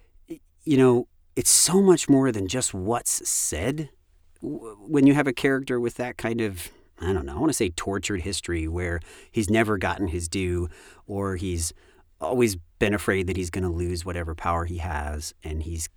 you know it's so much more than just what's said when you have a character with that kind of i don't know i want to say tortured history where he's never gotten his due or he's always been afraid that he's going to lose whatever power he has and he's